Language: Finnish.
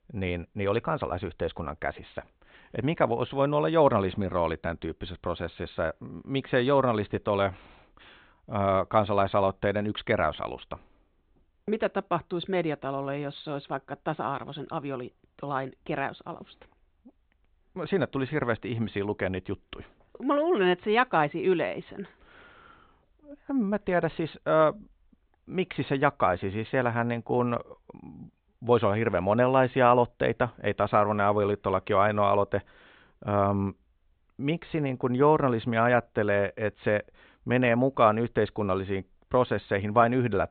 niin, niin oli kansalaisyhteiskunnan käsissä. Et mikä olisi olla journalismin rooli tämän tyyppisessä prosessissa? Miksei journalistit ole äh, kansalaisaloitteiden yksi keräysalusta? Mitä tapahtuisi mediatalolle, jos se olisi vaikka tasa-arvoisen avioliittolain keräysalusta? Siinä tulisi hirveästi ihmisiä lukea niitä juttuja. Mä luulen, että se jakaisi yleisen. En mä tiedä siis, miksi se jakaisi. Siellähän niin voisi olla hirveän monenlaisia aloitteita. Ei tasa-arvoinen avioliittolaki ole ainoa aloite. Miksi niin kuin journalismi ajattelee, että se menee mukaan yhteiskunnallisiin vain yhdellä